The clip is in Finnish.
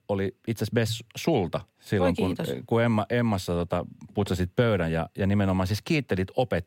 oli itse asiassa sulta silloin, kun, kun, Emma, Emmassa tota, putsasit pöydän ja, ja nimenomaan siis kiittelit